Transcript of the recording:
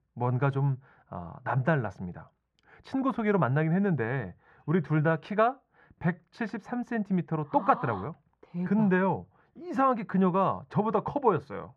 뭔가 좀 남달랐습니다. 친구 소개로 만나긴 했는데 우리 둘다 키가 173cm로 똑같더라고요. 아, 근데요, 이상하게 그녀가 저보다 커